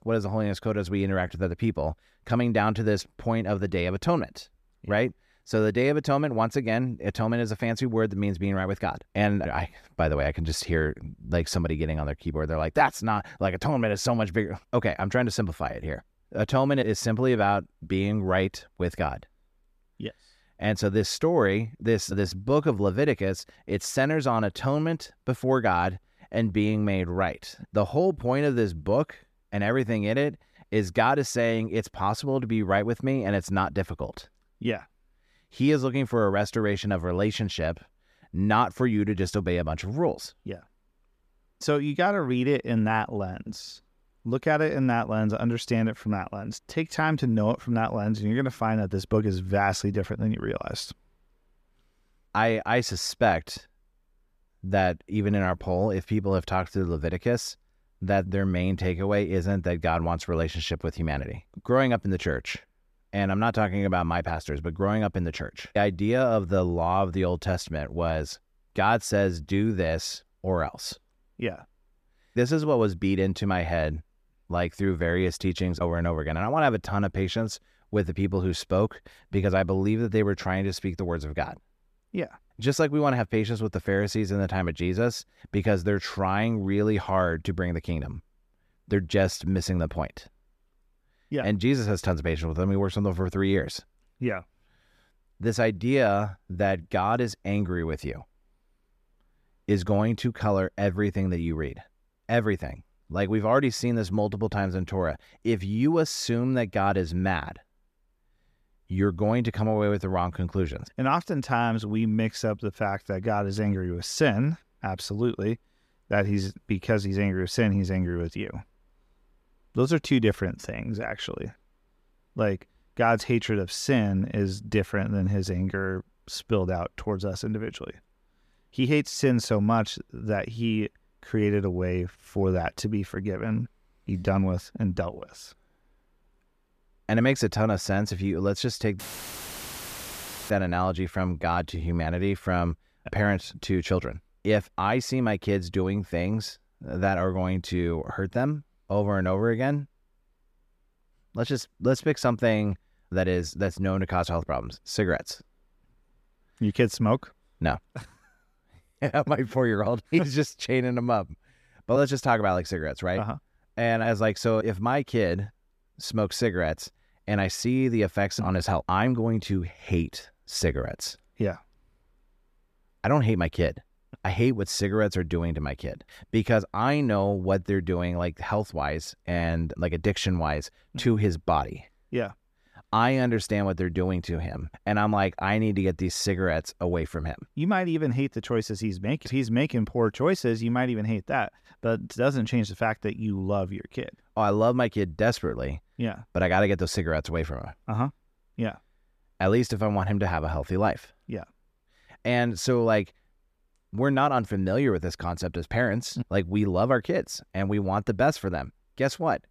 What is the holiness code as we interact with other people? Coming down to this point of the day of atonement, right? So the day of atonement, once again, atonement is a fancy word that means being right with God. And I by the way, I can just hear like somebody getting on their keyboard. They're like, that's not like atonement is so much bigger. Okay, I'm trying to simplify it here. Atonement is simply about being right with God. Yes. And so this story, this this book of Leviticus, it centers on atonement before God and being made right. The whole point of this book and everything in it is God is saying it's possible to be right with me and it's not difficult. Yeah. He is looking for a restoration of relationship, not for you to just obey a bunch of rules. Yeah. So you got to read it in that lens. Look at it in that lens, understand it from that lens. Take time to know it from that lens and you're going to find that this book is vastly different than you realized. I I suspect that even in our poll, if people have talked to Leviticus, that their main takeaway isn't that God wants relationship with humanity. Growing up in the church, and I'm not talking about my pastors, but growing up in the church, the idea of the law of the Old Testament was God says, do this or else. Yeah. This is what was beat into my head, like through various teachings over and over again. And I want to have a ton of patience with the people who spoke because I believe that they were trying to speak the words of God. Yeah. Just like we want to have patience with the Pharisees in the time of Jesus because they're trying really hard to bring the kingdom, they're just missing the point. Yeah. And Jesus has tons of patience with them. He works with them for three years. Yeah. This idea that God is angry with you is going to color everything that you read. Everything. Like we've already seen this multiple times in Torah. If you assume that God is mad, you're going to come away with the wrong conclusions. And oftentimes we mix up the fact that God is angry with sin. Absolutely. That he's, because he's angry with sin, he's angry with you. Those are two different things actually. Like God's hatred of sin is different than his anger spilled out towards us individually. He hates sin so much that he created a way for that to be forgiven, he done with and dealt with. And it makes a ton of sense if you let's just take that analogy from God to humanity from parents to children. If I see my kids doing things that are going to hurt them over and over again, let's just let's pick something that is that's known to cause health problems cigarettes Your kids smoke no my four year old he's just chaining them up but let's just talk about like cigarettes right uh-huh. and i was like so if my kid smokes cigarettes and i see the effects on his health i'm going to hate cigarettes yeah i don't hate my kid I hate what cigarettes are doing to my kid because I know what they're doing like health-wise and like addiction-wise to his body. Yeah. I understand what they're doing to him and I'm like I need to get these cigarettes away from him. You might even hate the choices he's making. If he's making poor choices. You might even hate that, but it doesn't change the fact that you love your kid. Oh, I love my kid desperately. Yeah. But I got to get those cigarettes away from him. Uh-huh. Yeah. At least if I want him to have a healthy life. Yeah. And so like we're not unfamiliar with this concept as parents. Like, we love our kids and we want the best for them. Guess what?